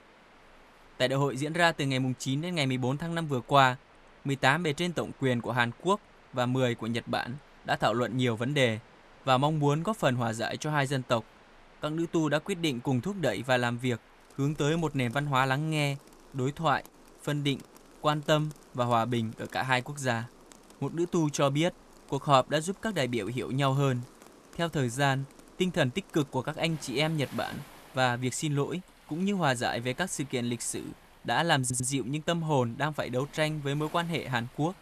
Tại đại hội diễn ra từ ngày 9 đến ngày 14 tháng 5 vừa qua, 18 bề trên tổng quyền của Hàn Quốc và 10 của Nhật Bản đã thảo luận nhiều vấn đề và mong muốn góp phần hòa giải cho hai dân tộc. Các nữ tu đã quyết định cùng thúc đẩy và làm việc hướng tới một nền văn hóa lắng nghe, đối thoại, phân định, quan tâm và hòa bình ở cả hai quốc gia. Một nữ tu cho biết, cuộc họp đã giúp các đại biểu hiểu nhau hơn. Theo thời gian, tinh thần tích cực của các anh chị em Nhật Bản và việc xin lỗi cũng như hòa giải về các sự kiện lịch sử đã làm dịu những tâm hồn đang phải đấu tranh với mối quan hệ Hàn Quốc